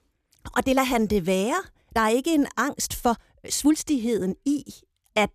og det lader han det være der er ikke en angst for svulstigheden i at